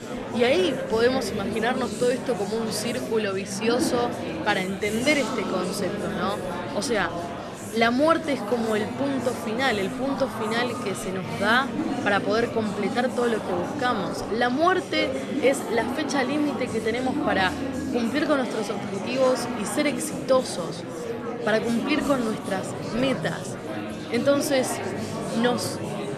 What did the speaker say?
Y ahí podemos imaginarnos todo esto como un círculo vicioso para entender este concepto, ¿no? O sea, la muerte es como el punto final, el punto final que se nos da para poder completar todo lo que buscamos. La muerte es la fecha límite que tenemos para cumplir con nuestros objetivos y ser exitosos, para cumplir con nuestras metas. Entonces, nos